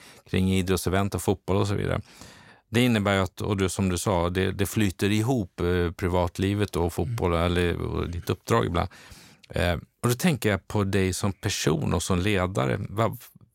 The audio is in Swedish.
kring idrottsevent och fotboll och så vidare. Det innebär att, och som du sa, det, det flyter ihop, privatlivet och fotboll, mm. eller ditt uppdrag ibland. Och då tänker jag på dig som person och som ledare.